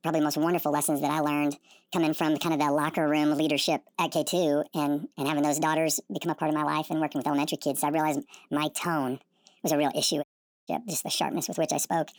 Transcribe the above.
probably most wonderful lessons that i learned coming from kind of the locker room leadership at k2 and and having those daughters become a part of my life and working with elementary kids so i realized my tone was a real issue with leadership just the sharpness with which i spoke